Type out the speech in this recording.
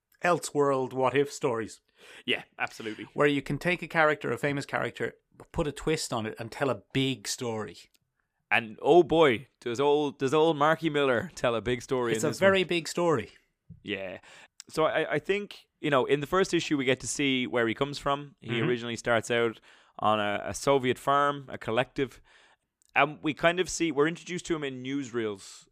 elseworld what if stories yeah absolutely where you can take a character a famous character put a twist on it and tell a big story and oh boy does old does old marky miller tell a big story it's in a this very one? big story yeah so i i think you know in the first issue we get to see where he comes from he mm-hmm. originally starts out on a, a soviet farm a collective and we kind of see we're introduced to him in newsreels